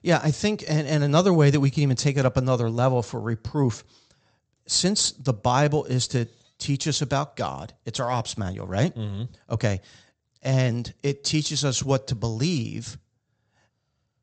yeah i think and, and another way that we can even take it up another level for reproof since the bible is to teach us about god it's our ops manual right mm-hmm. okay and it teaches us what to believe